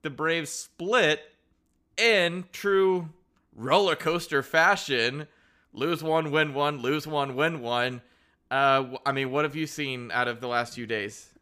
the Braves split in true roller coaster fashion: lose one, win one; lose one, win one. Uh, I mean, what have you seen out of the last few days?